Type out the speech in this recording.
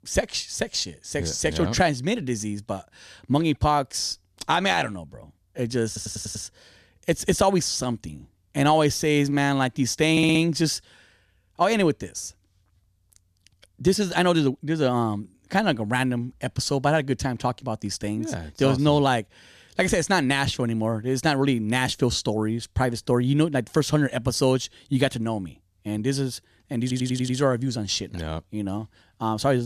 sex, sex shit, sex, yeah, sexual yeah. transmitted disease. But monkey pox, I mean, I don't know, bro. It just, it's it's always something. And always says, man, like these things just. I'll end it with this. This is, I know there's a, there's a um, kind of like a random episode, but I had a good time talking about these things. Yeah, it's there was awesome. no like like i said it's not nashville anymore it's not really nashville stories private story you know like the first 100 episodes you got to know me and this is and these are our views on shit yep. now, you know um, sorry